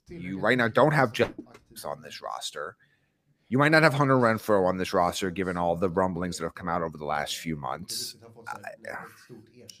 You right now don't have Jeff on this roster. You might not have Hunter Renfro on this roster, given all the rumblings that have come out over the last few months. I,